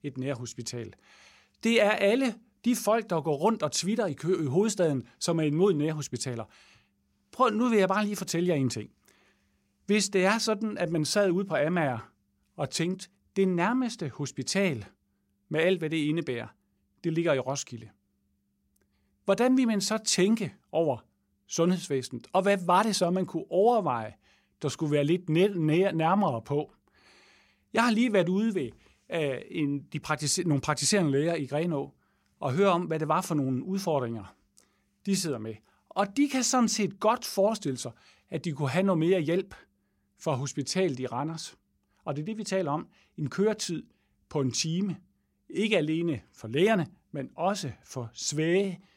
et nærhospital. Det er alle de folk, der går rundt og twitter i hovedstaden, som er imod nærhospitaler. Prøv, nu vil jeg bare lige fortælle jer en ting. Hvis det er sådan, at man sad ude på Amager og tænkte, det nærmeste hospital, med alt hvad det indebærer, det ligger i Roskilde. Hvordan vil man så tænke over sundhedsvæsenet? Og hvad var det så, man kunne overveje, der skulle være lidt nærmere på? Jeg har lige været ude ved en, de praktiser, nogle praktiserende læger i Grenå og høre om, hvad det var for nogle udfordringer, de sidder med. Og de kan sådan set godt forestille sig, at de kunne have noget mere hjælp fra hospitalet i Randers. Og det er det, vi taler om. En køretid på en time ikke alene for lægerne, men også for svage